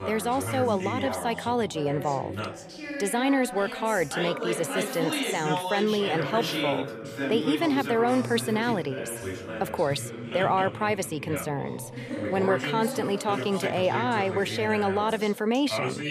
there's also a lot of psychology involved. Designers work hard to make these assistants sound friendly and helpful. They even have their own personalities. Of course, there are privacy concerns. When we're constantly talking to AI, we're sharing a lot of information.